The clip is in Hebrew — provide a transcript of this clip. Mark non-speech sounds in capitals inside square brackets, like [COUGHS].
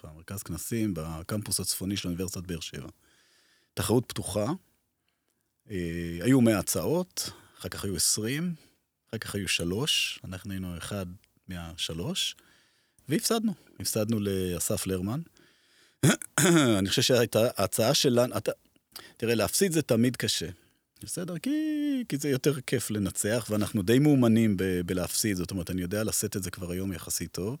מרכז כנסים בקמפוס הצפוני של אוניברסיטת באר שבע. תחרות פתוחה, אה, היו 100 הצעות, אחר כך היו 20, אחר כך היו 3, אנחנו היינו אחד מהשלוש, והפסדנו, הפסדנו לאסף לרמן. [COUGHS] אני חושב שההצעה שהה, שלנו, הת... תראה, להפסיד זה תמיד קשה. בסדר, כי... כי זה יותר כיף לנצח, ואנחנו די מאומנים ב... בלהפסיד. זאת אומרת, אני יודע לשאת את זה כבר היום יחסית טוב.